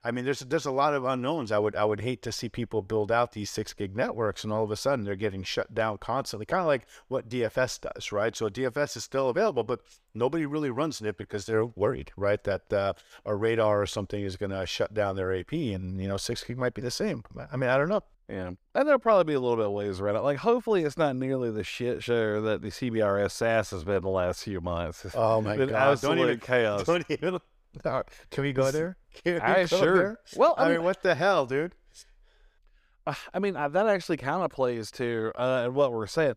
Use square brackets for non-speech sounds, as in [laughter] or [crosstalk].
I mean, there's there's a lot of unknowns. I would I would hate to see people build out these six gig networks, and all of a sudden they're getting shut down constantly, kind of like what DFS does, right? So DFS is still available, but nobody really runs it because they're worried, right, that uh, a radar or something is going to shut down their AP, and you know, six gig might be the same. I mean, I don't know. Yeah, and there'll probably be a little bit of ways around it. Like, hopefully, it's not nearly the shit show that the CBRS SAS has been the last few months. Oh my [laughs] god! Absolutely. Don't even chaos. Don't even... Can we go there? I sure. Here? Well, I mean, I mean, what the hell, dude? I mean, that actually kind of plays to uh, what we're saying.